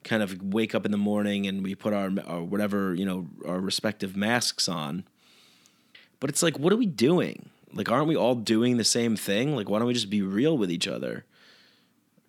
kind of wake up in the morning and we put our, our whatever you know our respective masks on. But it's like, what are we doing? Like, aren't we all doing the same thing? Like why don't we just be real with each other?